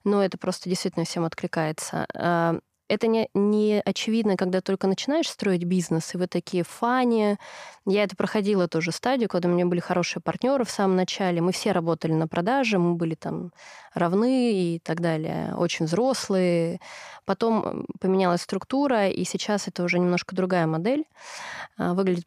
но это просто действительно всем откликается. Э- это не, очевидно, когда только начинаешь строить бизнес, и вы такие фани. Я это проходила тоже стадию, когда у меня были хорошие партнеры в самом начале. Мы все работали на продаже, мы были там равны и так далее, очень взрослые. Потом поменялась структура, и сейчас это уже немножко другая модель. Выглядит